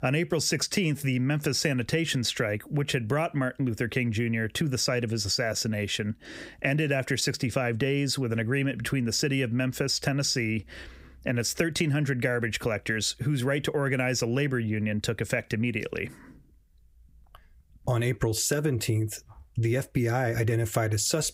On April 16th, the Memphis sanitation strike, which had brought Martin Luther King Jr. to the site of his assassination, ended after 65 days with an agreement between the city of Memphis, Tennessee, and its 1,300 garbage collectors, whose right to organize a labor union took effect immediately. On April 17th, the FBI identified a